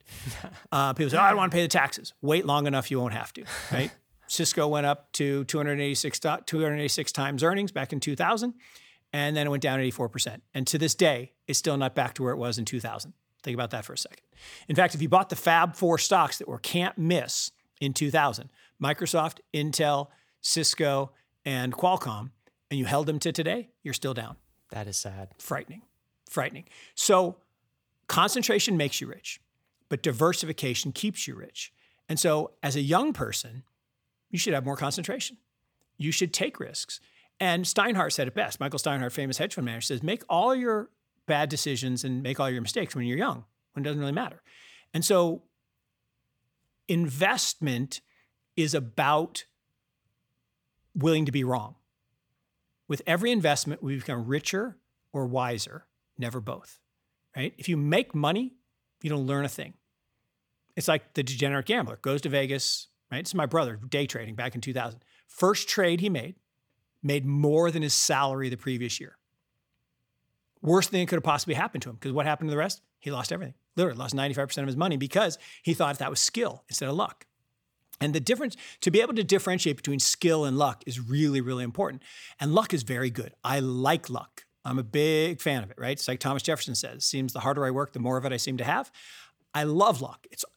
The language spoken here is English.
Yeah. Uh, people say, yeah. oh, I don't wanna pay the taxes. Wait long enough, you won't have to, right? Cisco went up to 286, 286 times earnings back in 2000, and then it went down 84%. And to this day, it's still not back to where it was in 2000. Think about that for a second. In fact, if you bought the Fab Four stocks that were can't miss in 2000, Microsoft, Intel, Cisco, and Qualcomm, and you held them to today, you're still down. That is sad. Frightening. Frightening. So concentration makes you rich, but diversification keeps you rich. And so as a young person, you should have more concentration. You should take risks. And Steinhardt said it best. Michael Steinhardt, famous hedge fund manager, says, make all your bad decisions and make all your mistakes when you're young, when it doesn't really matter. And so investment is about willing to be wrong. With every investment, we become richer or wiser, never both, right? If you make money, you don't learn a thing. It's like the degenerate gambler, goes to Vegas, Right? this is my brother day trading back in 2000. first trade he made made more than his salary the previous year. Worst thing that could have possibly happened to him because what happened to the rest, he lost everything. literally lost 95% of his money because he thought that was skill instead of luck. and the difference to be able to differentiate between skill and luck is really, really important. and luck is very good. i like luck. i'm a big fan of it, right? it's like thomas jefferson says, it seems the harder i work, the more of it i seem to have. i love luck. it's